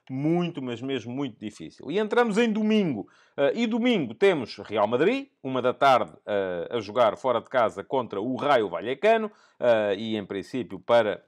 muito, mas mesmo muito difícil. E entramos em domingo. E domingo temos, realmente, Madrid, uma da tarde uh, a jogar fora de casa contra o Raio Vallecano uh, e em princípio para